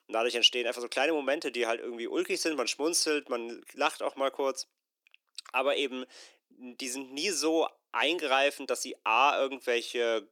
dadurch entstehen einfach so kleine Momente, die halt irgendwie ulkig sind, man schmunzelt, man lacht auch mal kurz. Aber eben, die sind nie so eingreifend, dass sie a irgendwelche